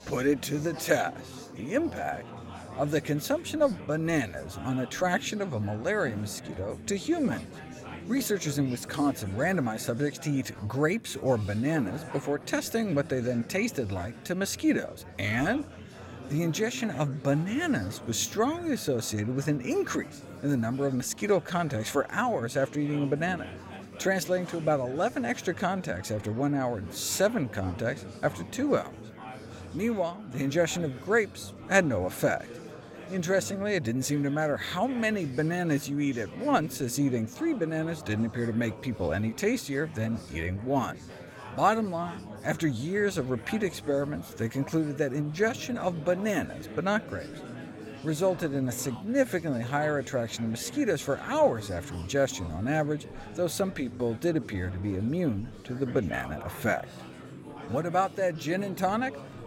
put it to the test. The impact of the consumption of bananas on attraction of a malaria mosquito to humans. Researchers in Wisconsin randomized subjects to eat grapes or bananas before testing what they then tasted like to mosquitoes. And the ingestion of bananas was strongly associated with an increase in the number of mosquito contacts for hours after eating a banana, translating to about 11 extra contacts after one hour and 7 contacts after two hours. Meanwhile, the ingestion of grapes had no effect. Interestingly, it didn't seem to matter how many bananas you eat at once, as eating three bananas didn't appear to make people any tastier than eating one. Bottom line after years of repeat experiments, they concluded that ingestion of bananas, but not grapes, resulted in a significantly higher attraction of mosquitoes for hours after ingestion on average, though some people did appear to be immune to the banana effect. What about that gin and tonic?